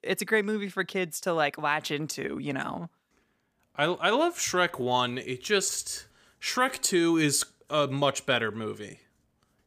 it's a great movie for kids to like latch into. You know, I I love Shrek one. It just Shrek two is a much better movie.